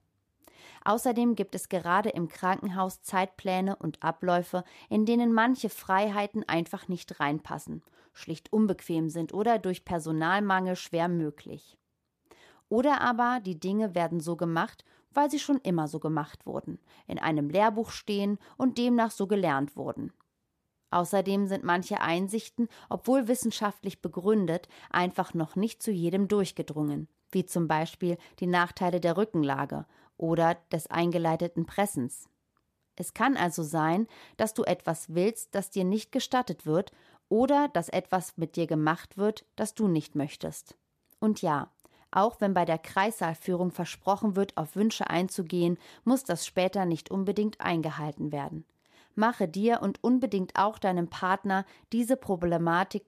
Außerdem gibt es gerade im Krankenhaus Zeitpläne und Abläufe, in denen manche Freiheiten einfach nicht reinpassen, schlicht unbequem sind oder durch Personalmangel schwer möglich. Oder aber die Dinge werden so gemacht, weil sie schon immer so gemacht wurden, in einem Lehrbuch stehen und demnach so gelernt wurden. Außerdem sind manche Einsichten, obwohl wissenschaftlich begründet, einfach noch nicht zu jedem durchgedrungen, wie zum Beispiel die Nachteile der Rückenlage oder des eingeleiteten Pressens. Es kann also sein, dass du etwas willst, das dir nicht gestattet wird, oder dass etwas mit dir gemacht wird, das du nicht möchtest. Und ja, auch wenn bei der Kreisallführung versprochen wird, auf Wünsche einzugehen, muss das später nicht unbedingt eingehalten werden. Mache dir und unbedingt auch deinem Partner diese Problematik